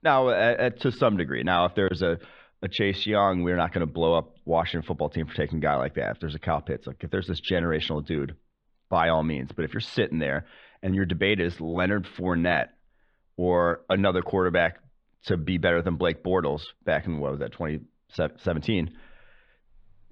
Now, uh, uh, to some degree, now if there's a, a Chase Young, we're not going to blow up Washington football team for taking a guy like that. If there's a Kyle Pitts, like if there's this generational dude, by all means. But if you're sitting there and your debate is Leonard Fournette or another quarterback to be better than Blake Bortles back in what was that, 2017,